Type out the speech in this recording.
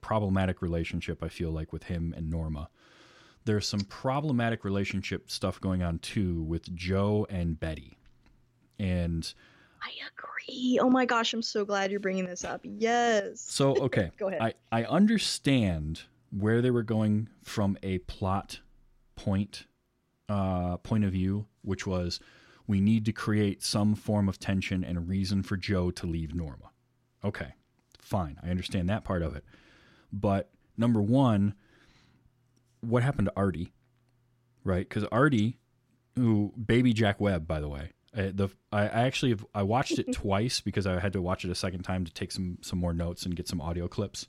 problematic relationship I feel like with him and Norma. There's some problematic relationship stuff going on too with Joe and Betty. And I agree. Oh my gosh, I'm so glad you're bringing this up. Yes. So, okay, go ahead. I, I understand where they were going from a plot point, uh, point of view, which was we need to create some form of tension and a reason for Joe to leave Norma. Okay, fine. I understand that part of it. But number one, what happened to Artie, right? Because Artie, who, baby Jack Webb, by the way. I, the I actually, have, I watched it twice because I had to watch it a second time to take some some more notes and get some audio clips.